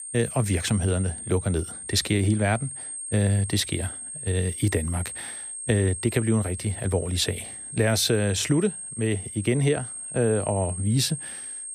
og virksomhederne lukker ned. Det sker i hele verden. Det sker i Danmark. Det kan blive en rigtig alvorlig sag. Lad os slutte med igen her og vise,